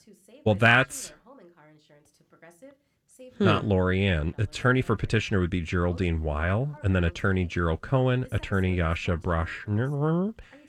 Well, that's not no. Lorianne. Attorney for petitioner would be Geraldine Weil, and then attorney Gerald Cohen, attorney Yasha Broshner,